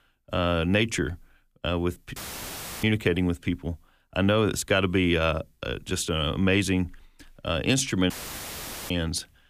nature uh, with, communicating with people. I know it's got to be uh, just an amazing uh, instrument hands.